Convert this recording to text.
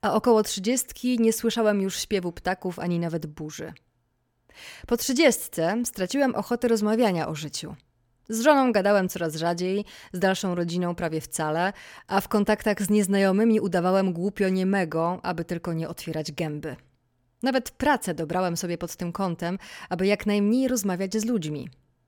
a około trzydziestki nie słyszałem już śpiewu ptaków ani nawet burzy. Po trzydziestce straciłem ochotę rozmawiania o życiu. Z żoną gadałem coraz rzadziej, z dalszą rodziną prawie wcale, a w kontaktach z nieznajomymi udawałem głupio niemego, aby tylko nie otwierać gęby. Nawet pracę dobrałem sobie pod tym kątem, aby jak najmniej rozmawiać z ludźmi.